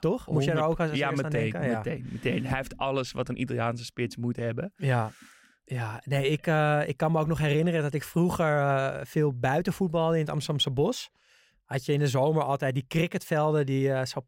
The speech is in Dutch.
Toch? Moest oh, je er ook met, als ja, aan meteen, denken? Ja, meteen, meteen. Hij heeft alles wat een Italiaanse spits moet hebben. Ja. Ja, nee, ik, uh, ik kan me ook nog herinneren dat ik vroeger uh, veel buiten voetbalde in het Amsterdamse bos. Had je in de zomer altijd die cricketvelden die uh, zo